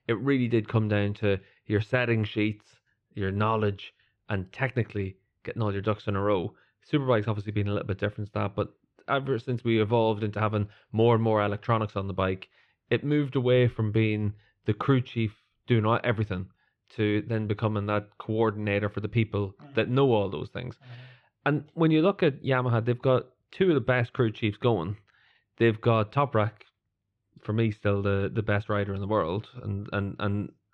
it really did come down to your setting sheets, your knowledge, and technically getting all your ducks in a row. Superbike's obviously been a little bit different than that. But ever since we evolved into having more and more electronics on the bike, it moved away from being the crew chief doing everything to then becoming that coordinator for the people mm-hmm. that know all those things. Mm-hmm. And when you look at Yamaha, they've got two of the best crew chiefs going. They've got Top Rack, for me still the the best rider in the world and and and